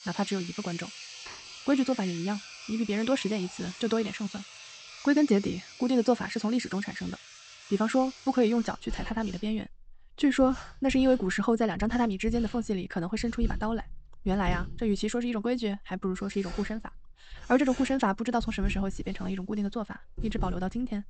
哪怕只有一个观众，规矩做法也一样。你比别人多实践一次，就多一点胜算。归根结底，固定的做法是从历史中产生的。比方说，不可以用脚去踩榻榻米的边缘，据说那是因为古时候在两张榻榻米之间的缝隙里可能会伸出一把刀来。原来呀、啊，这与其说是一种规矩，还不如说是一种护身法。而这种护身法不知道从什么时候起变成了一种固定的做法，一直保留到今天